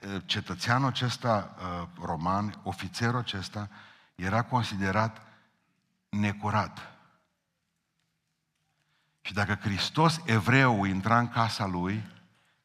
cetățeanul acesta roman, ofițerul acesta, era considerat necurat. Și dacă Hristos evreu intra în casa lui,